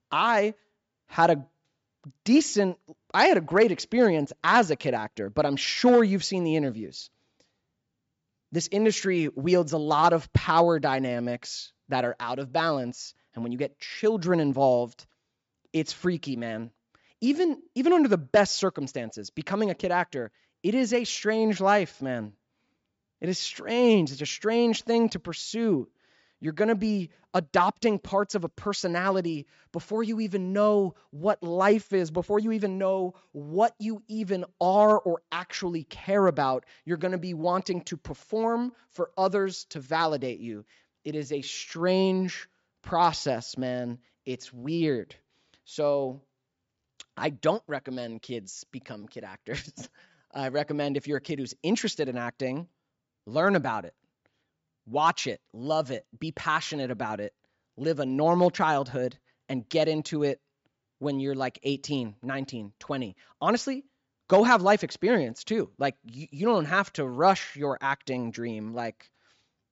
I had a decent, I had a great experience as a kid actor, but I'm sure you've seen the interviews this industry wields a lot of power dynamics that are out of balance and when you get children involved it's freaky man even, even under the best circumstances becoming a kid actor it is a strange life man it is strange it's a strange thing to pursue you're going to be adopting parts of a personality before you even know what life is, before you even know what you even are or actually care about. You're going to be wanting to perform for others to validate you. It is a strange process, man. It's weird. So I don't recommend kids become kid actors. I recommend if you're a kid who's interested in acting, learn about it watch it love it be passionate about it live a normal childhood and get into it when you're like 18 19 20 honestly go have life experience too like you don't have to rush your acting dream like